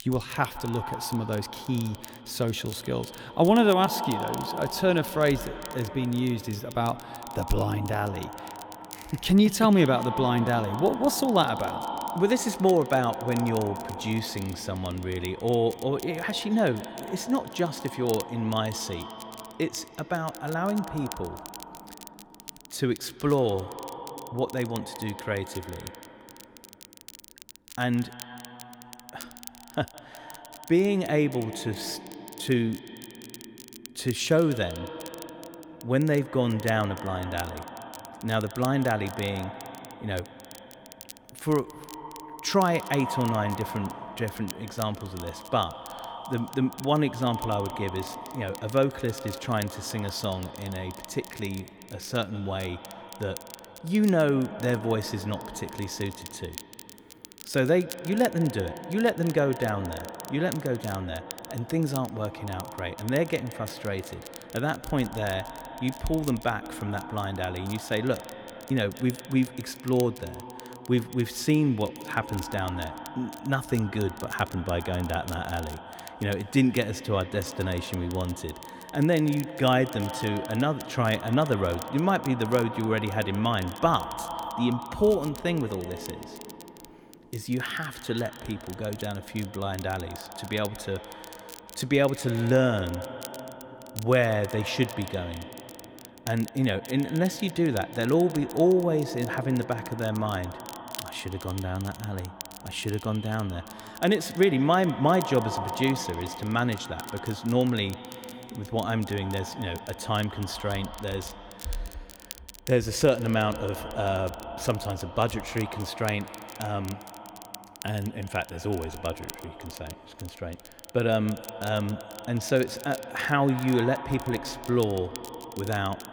you will have to look at some of those key social skills. I wanted to ask you those. A turn of phrase that has been used is about the blind alley. Can you tell me about the blind alley? What what's all that about? Well this is more about when you're producing someone really or or it, actually no it's not just if you're in my seat. It's about allowing people to explore what they want to do creatively and being able to to to show them when they've gone down a blind alley now the blind alley being you know for try eight or nine different different examples of this but the the one example i would give is you know a vocalist is trying to sing a song in a particularly a certain way that you know their voice is not particularly suited to so they you let them do it you let them go down there you let them go down there and things aren't working out great and they're getting frustrated at that point there you pull them back from that blind alley, and you say, "Look, you know, we've we've explored there. We've we've seen what happens down there. N- nothing good, but happened by going down that alley. You know, it didn't get us to our destination we wanted. And then you guide them to another try another road. It might be the road you already had in mind, but the important thing with all this is, is you have to let people go down a few blind alleys to be able to, to be able to learn where they should be going." And you know, in, unless you do that, they'll all be always in having the back of their mind. I should have gone down that alley. I should have gone down there. And it's really my my job as a producer is to manage that because normally, with what I'm doing, there's you know a time constraint. There's there's a certain amount of uh, sometimes a budgetary constraint, um, and in fact, there's always a budgetary constraint. constraint. But um um, and so it's how you let people explore without